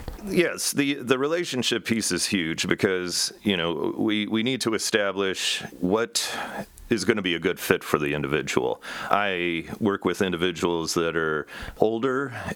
yes the, the relationship piece is huge because you know we, we need to establish what. Is going to be a good fit for the individual. I work with individuals that are older